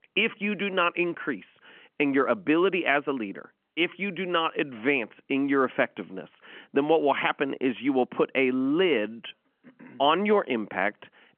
If you do not increase in your ability as a leader, if you do not advance in your effectiveness, then what will happen is you will put a lid. On your impact